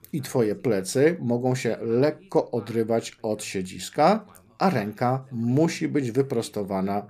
i Twoje plecy mogą się lekko odrywać od siedziska. A ręka musi być wyprostowana